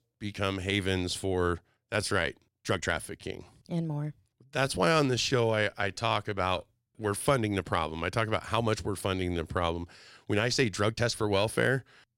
become havens for that's right, drug trafficking and more. That's why on the show I, I talk about we're funding the problem i talk about how much we're funding the problem when i say drug test for welfare